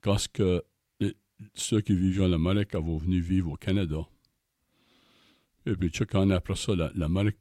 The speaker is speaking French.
quand ceux qui vivaient en Amérique avaient venu vivre au Canada. Et puis, tu sais, quand après ça,